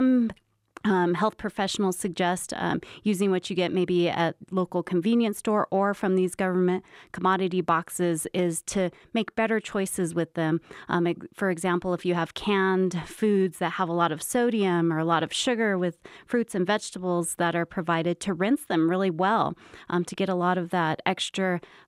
Um, health professionals suggest um, using what you get maybe at local convenience store or from these government commodity boxes is to make better choices with them. Um, for example, if you have canned foods that have a lot of sodium or a lot of sugar with fruits and vegetables that are provided, to rinse them really well um, to get a lot of that extra